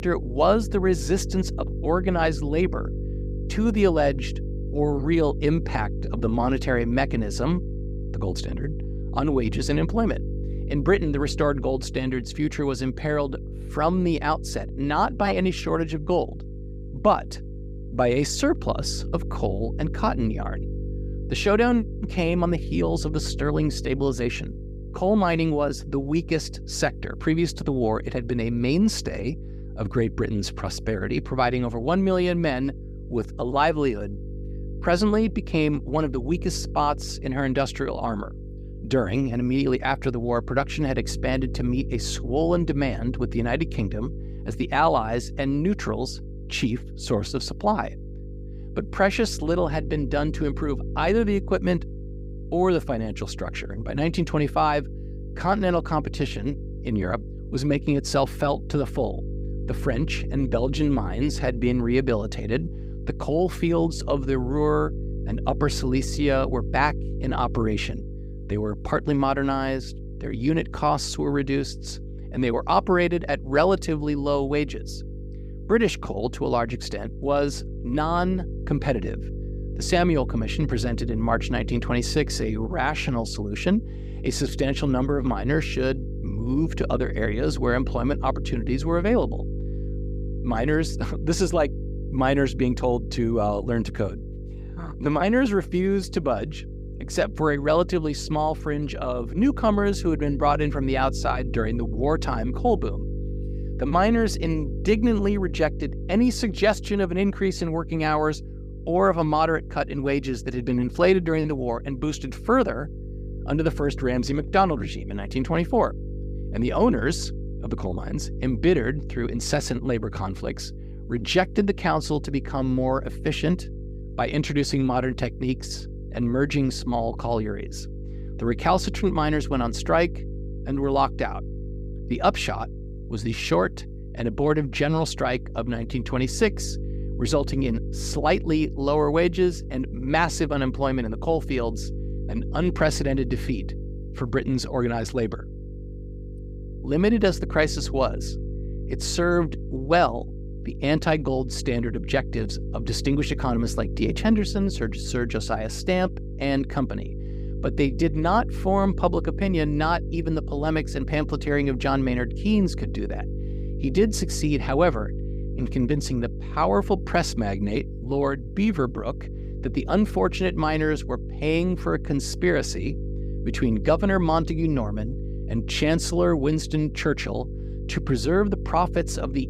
was the resistance of organized labor to the alleged or real impact of the monetary mechanism, the gold standard, on wages and employment. In Britain, the restored gold standard's future was imperiled from the outset, not by any shortage of gold, but by a surplus of coal and cotton yarn. The showdown came on the heels of the sterling stabilization. Coal mining was the weakest sector. Previous to the war, it had been a mainstay of Great Britain's prosperity, providing over one million men with a livelihood. Presently, it became one of the weakest spots in her industrial armor. During and immediately after the war, production had expanded to meet a swollen demand with the United Kingdom as the Allies' and neutrals' chief source of supply. But precious little had been done to improve either the equipment. Or the financial structure. And by 1925, continental competition in Europe was making itself felt to the full. The French and Belgian mines had been rehabilitated. The coal fields of the Ruhr and Upper Silesia were back in operation. They were partly modernized. Their unit costs were reduced. And they were operated at relatively low wages. British coal, to a large extent, was non competitive. The Samuel Commission presented in March 1926 a rational solution. A substantial number of miners should move to other areas where employment opportunities were available. Miners, this is like miners being told to uh, learn to code. The miners refused to budge, except for a relatively small fringe of newcomers who had been brought in from the outside during the wartime coal boom. The miners indignantly rejected any suggestion of an increase in working hours or of a moderate cut in wages that had been inflated during the war and boosted further under the first Ramsey MacDonald regime in nineteen twenty four. And the owners of the coal mines, embittered through incessant labor conflicts, rejected the council to become more efficient by introducing modern techniques and merging small collieries. The recalcitrant miners went on strike and were locked out. The upshot was the short and abortive general strike of nineteen twenty six, Resulting in slightly lower wages and massive unemployment in the coal fields, an unprecedented defeat for Britain's organized labor. Limited as the crisis was, it served well the anti gold standard objectives of distinguished economists like D.H. Henderson, Sir, Sir Josiah Stamp, and company. But they did not form public opinion, not even the polemics and pamphleteering of John Maynard Keynes could do that. He did succeed, however. In convincing the powerful press magnate, Lord Beaverbrook, that the unfortunate miners were paying for a conspiracy between Governor Montagu Norman and Chancellor Winston Churchill to preserve the profits of the